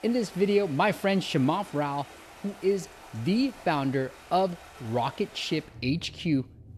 In this video, my friend Shamof Rao, who is the founder of